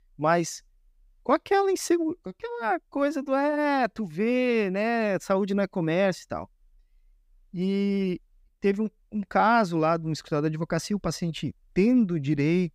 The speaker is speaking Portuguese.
mas com aquela, insegu... com aquela coisa do, é, tu vê, né saúde não é comércio e tal. E teve um, um caso lá de um escritório de advocacia, o paciente tendo